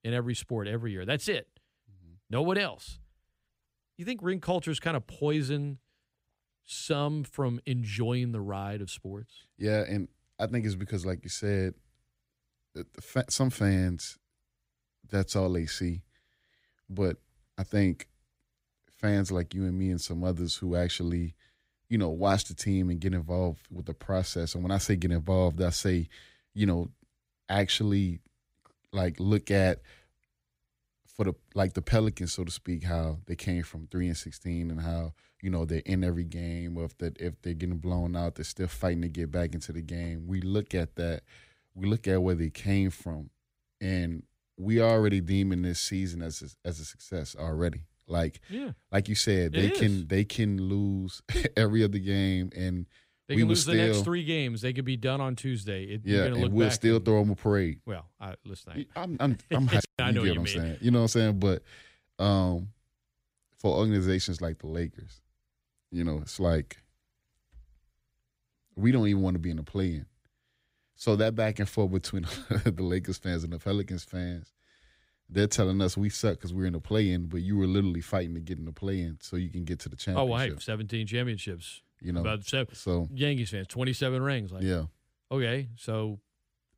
in every sport every year. That's it. Mm-hmm. No one else. You think ring cultures kind of poison some from enjoying the ride of sports? Yeah. And, I think it's because, like you said, the fa- some fans—that's all they see. But I think fans like you and me and some others who actually, you know, watch the team and get involved with the process. And when I say get involved, I say, you know, actually, like look at. For the like the Pelicans, so to speak, how they came from three and sixteen, and how you know they're in every game, or if, that, if they're getting blown out, they're still fighting to get back into the game. We look at that. We look at where they came from, and we already deeming this season as a, as a success already. Like yeah. like you said, they it can is. they can lose every other game and. They can we lose the still, next three games, they could be done on Tuesday. It, yeah, you're look and we'll back still and, throw them a parade. Well, I, listen, I, I'm, I'm, I'm I, not, I know what you're what saying, you know what I'm saying, but um, for organizations like the Lakers, you know, it's like we don't even want to be in the play-in. So that back and forth between the Lakers fans and the Pelicans fans, they're telling us we suck because we're in the play-in, but you were literally fighting to get in the play-in so you can get to the championship. Oh, I right. 17 championships. You know, About seven. so. Yankees fans, 27 rings, like, Yeah. Okay, so